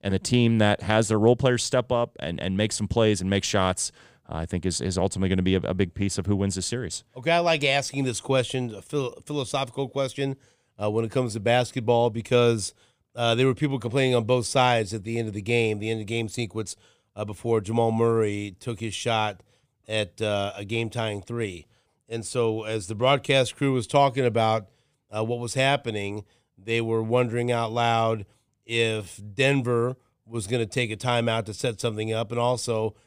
And the team that has their role players step up and, and make some plays and make shots, uh, I think, is is ultimately going to be a, a big piece of who wins the series. Okay, I like asking this question, a philosophical question, uh, when it comes to basketball because uh, there were people complaining on both sides at the end of the game, the end of the game sequence. Uh, before Jamal Murray took his shot at uh, a game tying three. And so, as the broadcast crew was talking about uh, what was happening, they were wondering out loud if Denver was going to take a timeout to set something up, and also